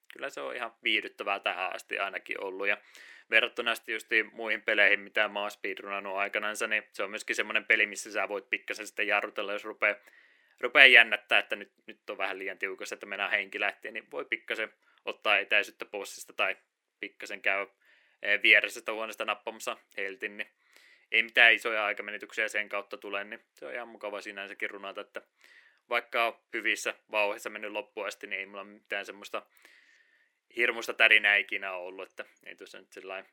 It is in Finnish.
kyllä se on ihan viihdyttävää tähän asti ainakin ollut. Ja verrattuna just muihin peleihin, mitä mä on aikanaan, niin se on myöskin semmoinen peli, missä sä voit pikkasen sitten jarrutella, jos rupeaa rupea jännättää, että nyt, nyt, on vähän liian tiukas, että mennään henki lähtien, niin voi pikkasen ottaa etäisyyttä bossista tai pikkasen käy vieressä huoneesta nappamassa heltin, niin ei mitään isoja aikamenetyksiä sen kautta tule, niin se on ihan mukava sinänsäkin runata, että vaikka on hyvissä vauheissa mennyt loppuun asti, niin ei mulla mitään semmoista hirmuista tärinää ikinä ollut, että ei tuossa nyt sellainen